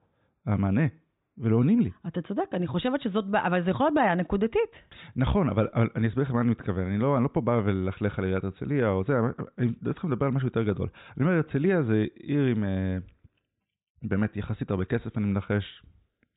המענה, ולא עונים לי. אתה צודק, אני חושבת שזאת בעיה, אבל זה יכול להיות בעיה נקודתית. נכון, אבל אני אסביר לכם מה אני מתכוון. אני לא פה בא וללכלך על עיריית הרצליה או זה, אני דווקא מדבר על משהו יותר גדול. אני אומר, הרצליה זה עיר עם באמת יחסית הרבה כסף, אני מנחש.